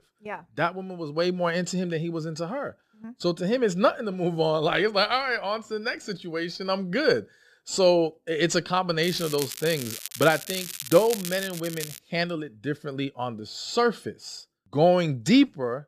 Yeah. That woman was way more into him than he was into her. Mm-hmm. So to him, it's nothing to move on. Like it's like, all right, on to the next situation. I'm good. So it's a combination of those things. But I think though men and women handle it differently on the surface, going deeper.